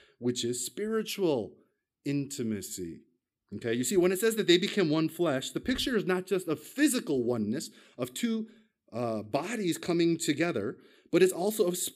which is spiritual intimacy. Okay, you see, when it says that they became one flesh, the picture is not just of physical oneness, of two uh, bodies coming together, but it's also of